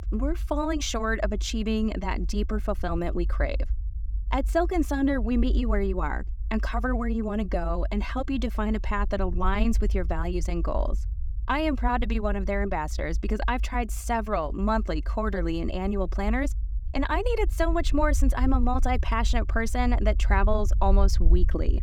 we're falling short of achieving that deeper fulfillment we crave. At Silk and Sonder, we meet you where you are, uncover where you want to go and help you define a path that aligns with your values and goals. I am proud to be one of their ambassadors because I've tried several monthly, quarterly, and annual planners, and I needed so much more since I'm a multi passionate person that travels almost weekly.